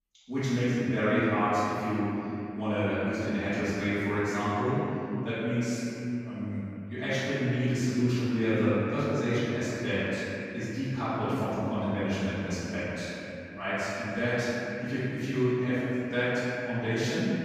which makes it very hard if you want to use it in a headless way for example that means um, you actually need a solution where the personalization aspect is decoupled from the content management aspect right and that if you if you have that foundation